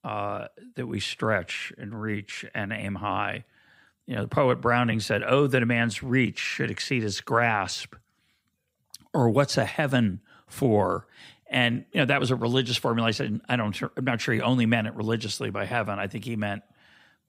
that we stretch and reach and aim high you know the poet browning said oh that a man's reach should exceed his grasp or what's a heaven for and you know that was a religious formula. I said, I don't. I'm not sure he only meant it religiously by heaven. I think he meant